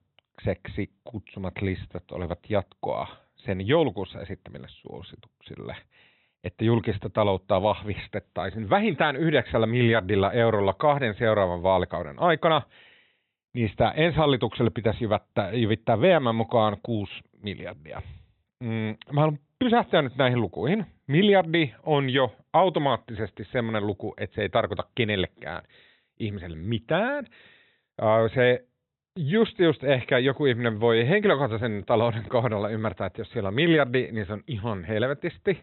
kutsumat listat olivat jatkoa sen joulukuussa esittämille suosituksille, että julkista taloutta vahvistettaisiin vähintään 9 miljardilla eurolla kahden seuraavan vaalikauden aikana niistä ensi pitäisi jyvittää, VM mukaan 6 miljardia. Mä haluan pysähtyä nyt näihin lukuihin. Miljardi on jo automaattisesti semmoinen luku, että se ei tarkoita kenellekään ihmiselle mitään. Se just, just ehkä joku ihminen voi henkilökohtaisen talouden kohdalla ymmärtää, että jos siellä on miljardi, niin se on ihan helvetisti.